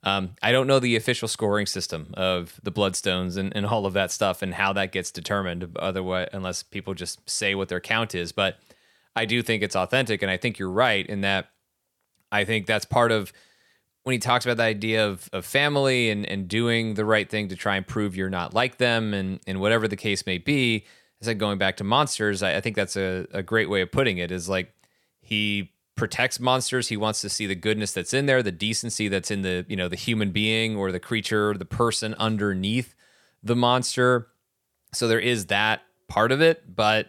I don't know the official scoring system of the Bloodstones and, and all of that stuff and how that gets determined, otherwise, unless people just say what their count is. But I do think it's authentic. And I think you're right in that I think that's part of when he talks about the idea of, of family and, and doing the right thing to try and prove you're not like them and, and whatever the case may be, I said, like going back to monsters, I, I think that's a, a great way of putting it is like he protects monsters. He wants to see the goodness that's in there, the decency that's in the, you know, the human being or the creature or the person underneath the monster. So there is that part of it. But